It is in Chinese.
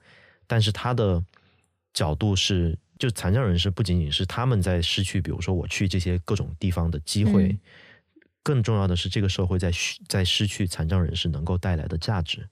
，但是他的角度是。就残障人士不仅仅是他们在失去，比如说我去这些各种地方的机会，嗯、更重要的是这个社会在在失去残障人士能够带来的价值